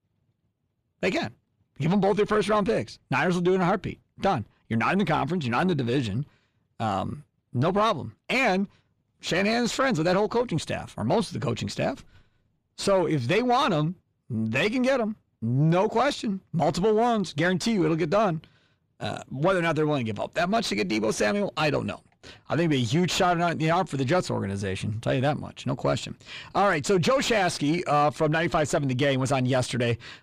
They can give them both their first-round picks. Niners will do it in a heartbeat. Done. You're not in the conference. You're not in the division. Um, no problem. And Shanahan's friends with that whole coaching staff, or most of the coaching staff. So if they want them, they can get them. No question. Multiple ones. Guarantee you, it'll get done. Uh, whether or not they're willing to give up that much to get Debo Samuel, I don't know. I think it would be a huge shot in the arm for the Jets organization. I'll tell you that much. No question. All right. So Joe Shasky uh, from 95.7 The Game was on yesterday